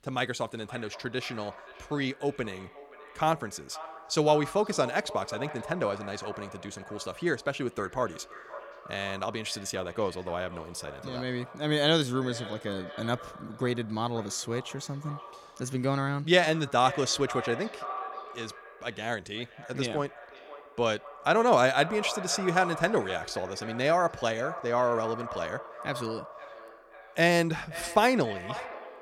to Microsoft and Nintendo's traditional pre opening conferences. So while we focus on Xbox, I think Nintendo has a nice opening to do some cool stuff here, especially with third parties. And I'll be interested to see how that goes. Although I have no insight into yeah, that. Maybe I mean I know there's rumors of like a an upgraded model of a Switch or something that's been going around. Yeah, and the dockless Switch, which I think is a guarantee at this yeah. point. But I don't know. I, I'd be interested to see how Nintendo reacts to all this. I mean, they are a player. They are a relevant player. Absolutely. And finally.